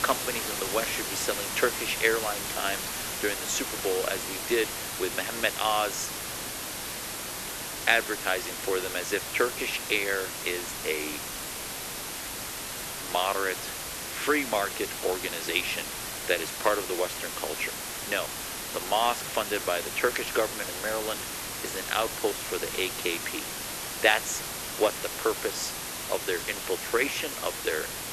companies in the West should be selling Turkish airline times during the Super Bowl, as we did with Mehmet Oz advertising for them as if Turkish Air is a moderate free market organization that is part of the Western culture. No, the mosque funded by the Turkish government in Maryland is an outpost for the AKP. That's what the purpose of their infiltration of their